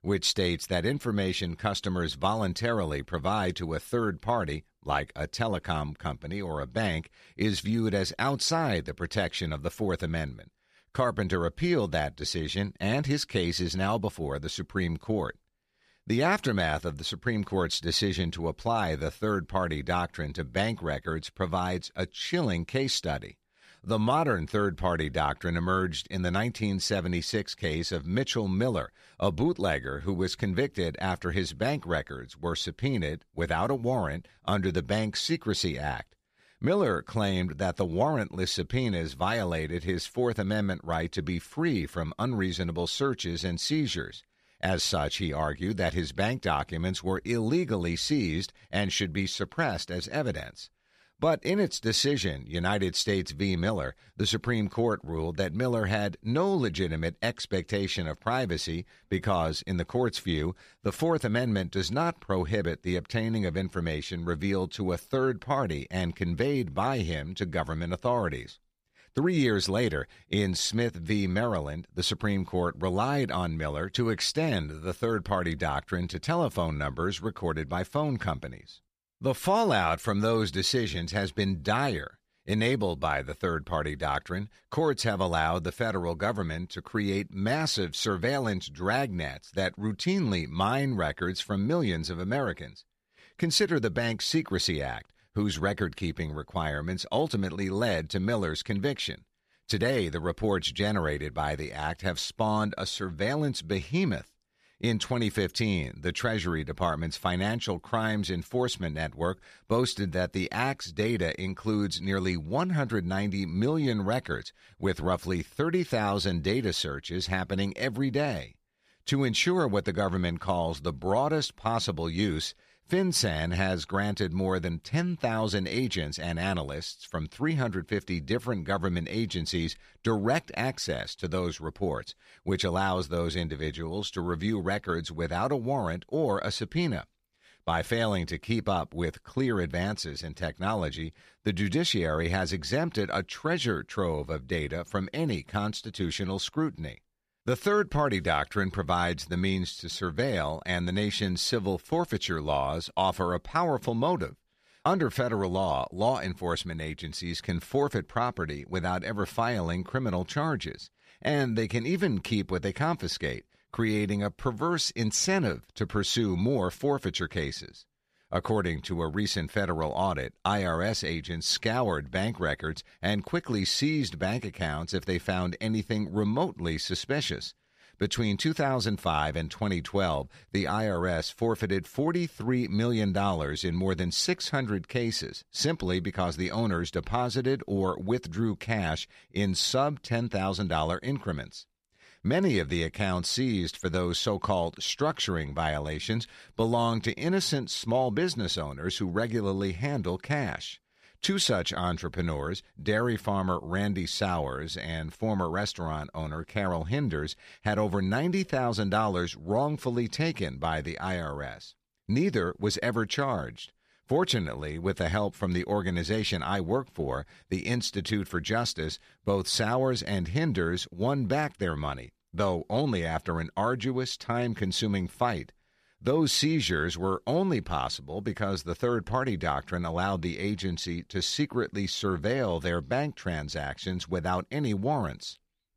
which states that information customers voluntarily provide to a third party, like a telecom company or a bank, is viewed as outside the protection of the Fourth Amendment. Carpenter appealed that decision, and his case is now before the Supreme Court. The aftermath of the Supreme Court's decision to apply the third party doctrine to bank records provides a chilling case study. The modern third party doctrine emerged in the 1976 case of Mitchell Miller, a bootlegger who was convicted after his bank records were subpoenaed without a warrant under the Bank Secrecy Act. Miller claimed that the warrantless subpoenas violated his Fourth Amendment right to be free from unreasonable searches and seizures. As such, he argued that his bank documents were illegally seized and should be suppressed as evidence. But in its decision, United States v. Miller, the Supreme Court ruled that Miller had no legitimate expectation of privacy because, in the court's view, the Fourth Amendment does not prohibit the obtaining of information revealed to a third party and conveyed by him to government authorities. Three years later, in Smith v. Maryland, the Supreme Court relied on Miller to extend the third party doctrine to telephone numbers recorded by phone companies. The fallout from those decisions has been dire. Enabled by the third party doctrine, courts have allowed the federal government to create massive surveillance dragnets that routinely mine records from millions of Americans. Consider the Bank Secrecy Act, whose record keeping requirements ultimately led to Miller's conviction. Today, the reports generated by the act have spawned a surveillance behemoth. In 2015, the Treasury Department's Financial Crimes Enforcement Network boasted that the ACT's data includes nearly 190 million records with roughly 30,000 data searches happening every day. To ensure what the government calls the broadest possible use, FinCEN has granted more than 10,000 agents and analysts from 350 different government agencies direct access to those reports, which allows those individuals to review records without a warrant or a subpoena. By failing to keep up with clear advances in technology, the judiciary has exempted a treasure trove of data from any constitutional scrutiny. The third party doctrine provides the means to surveil and the nation's civil forfeiture laws offer a powerful motive. Under federal law, law enforcement agencies can forfeit property without ever filing criminal charges, and they can even keep what they confiscate, creating a perverse incentive to pursue more forfeiture cases. According to a recent federal audit, IRS agents scoured bank records and quickly seized bank accounts if they found anything remotely suspicious. Between 2005 and 2012, the IRS forfeited $43 million in more than 600 cases simply because the owners deposited or withdrew cash in sub $10,000 increments. Many of the accounts seized for those so called structuring violations belong to innocent small business owners who regularly handle cash. Two such entrepreneurs, dairy farmer Randy Sowers and former restaurant owner Carol Hinders, had over $90,000 wrongfully taken by the IRS. Neither was ever charged. Fortunately, with the help from the organization I work for, the Institute for Justice, both Sowers and Hinders won back their money, though only after an arduous, time consuming fight. Those seizures were only possible because the third party doctrine allowed the agency to secretly surveil their bank transactions without any warrants.